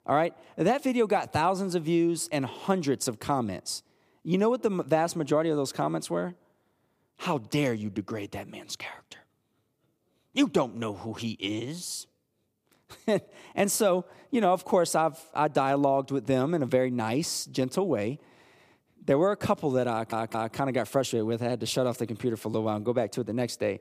all right that video got thousands of views and hundreds of comments you know what the vast majority of those comments were how dare you degrade that man's character you don't know who he is and so you know of course i've i dialogued with them in a very nice gentle way there were a couple that I kind of got frustrated with. I had to shut off the computer for a little while and go back to it the next day,